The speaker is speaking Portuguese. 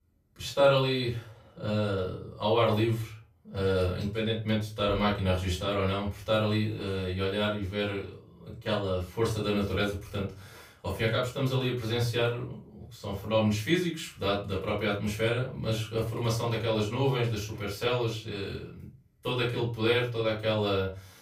estar ali uh, ao ar livre, uh, independentemente de estar a máquina a registar ou não, estar ali uh, e olhar e ver aquela força da natureza. Portanto, ao fim e ao cabo estamos ali a presenciar o que são fenómenos físicos da, da própria atmosfera, mas a formação daquelas nuvens, das supercelas, uh, todo aquele poder, toda aquela